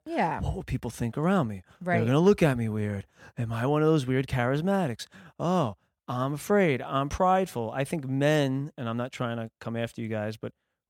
Yeah. What will people think around me? Right. They're gonna look at me weird. Am I one of those weird charismatics? Oh, I'm afraid. I'm prideful. I think men, and I'm not trying to come after you guys, but